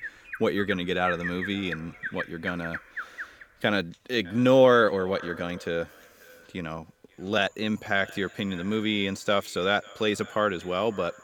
what you're going to get out of the movie and what you're going to kind of ignore or what you're going to, you know, let impact your opinion of the movie and stuff. So that plays a part as well. But